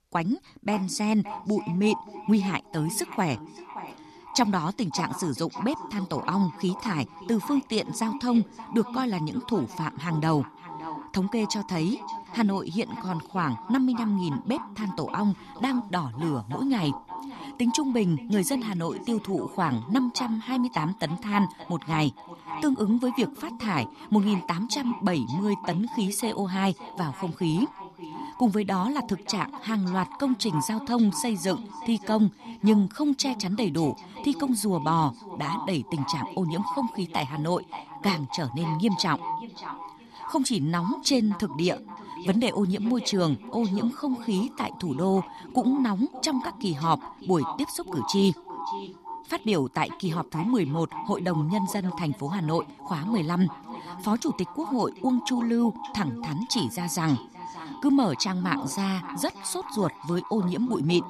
quánh benzen, bụi mịn nguy hại tới sức khỏe. Trong đó tình trạng sử dụng bếp than tổ ong khí thải từ phương tiện giao thông được coi là những thủ phạm hàng đầu. Thống kê cho thấy, Hà Nội hiện còn khoảng 55.000 bếp than tổ ong đang đỏ lửa mỗi ngày. Tính trung bình, người dân Hà Nội tiêu thụ khoảng 528 tấn than một ngày tương ứng với việc phát thải 1870 tấn khí CO2 vào không khí. Cùng với đó là thực trạng hàng loạt công trình giao thông xây dựng thi công nhưng không che chắn đầy đủ, thi công rùa bò đã đẩy tình trạng ô nhiễm không khí tại Hà Nội càng trở nên nghiêm trọng. Không chỉ nóng trên thực địa, vấn đề ô nhiễm môi trường, ô nhiễm không khí tại thủ đô cũng nóng trong các kỳ họp, buổi tiếp xúc cử tri phát biểu tại kỳ họp thứ 11 Hội đồng Nhân dân thành phố Hà Nội khóa 15, Phó Chủ tịch Quốc hội Uông Chu Lưu thẳng thắn chỉ ra rằng cứ mở trang mạng ra rất sốt ruột với ô nhiễm bụi mịn.